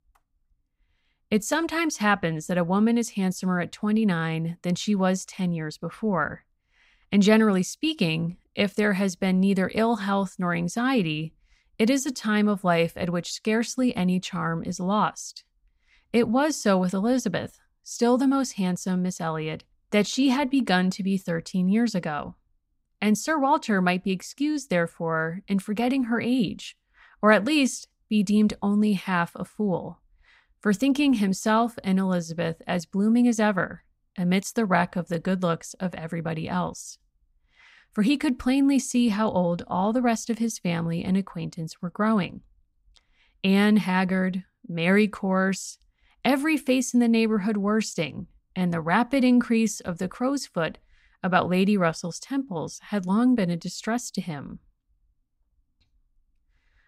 It sometimes happens that a woman is handsomer at 29 than she was 10 years before. And generally speaking, if there has been neither ill health nor anxiety, it is a time of life at which scarcely any charm is lost. It was so with Elizabeth, still the most handsome Miss Elliot, that she had begun to be thirteen years ago. And Sir Walter might be excused, therefore, in forgetting her age, or at least be deemed only half a fool, for thinking himself and Elizabeth as blooming as ever amidst the wreck of the good looks of everybody else. For he could plainly see how old all the rest of his family and acquaintance were growing. Anne haggard, Mary coarse, every face in the neighborhood worsting, and the rapid increase of the crow's foot about Lady Russell's temples had long been a distress to him.